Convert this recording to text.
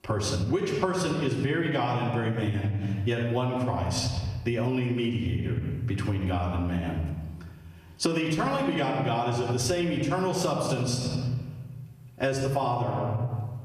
person. Which person is very God and very man, yet one Christ, the only mediator between God and man? So the eternally begotten God is of the same eternal substance as the Father